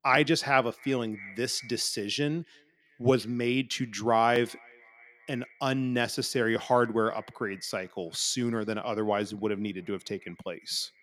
I just have a feeling this decision was made to drive an unnecessary hardware upgrade cycle sooner than otherwise it would have needed to have taken place.